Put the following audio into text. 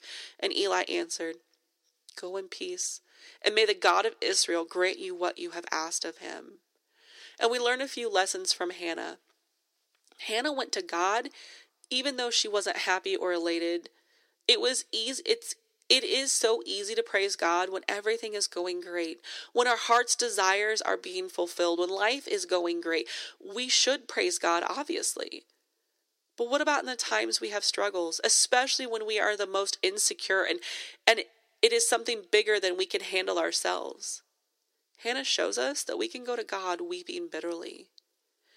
And Eli answered, Go in peace, and may the God of Israel grant you what you have asked of him. And we learn a few lessons from Hannah. Hannah went to God even though she wasn't happy or elated. It was easy it's it is so easy to praise God when everything is going great, when our heart's desires are being fulfilled, when life is going great. We should praise God obviously. But what about in the times we have struggles, especially when we are the most insecure and and it is something bigger than we can handle ourselves. Hannah shows us that we can go to God weeping bitterly.